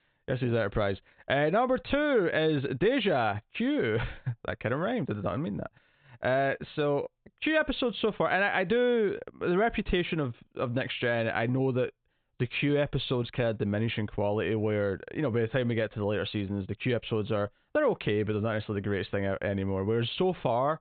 Yes, is Enterprise. Uh, number two is Deja Q. that kind of rhymed. I didn't mean that. Uh, So, Q episodes so far. And I, I do. The reputation of, of Next Gen, I know that the Q episodes kind of diminish in quality, where, you know, by the time we get to the later seasons, the Q episodes are. They're okay, but they're not necessarily the greatest thing out anymore. Whereas so far.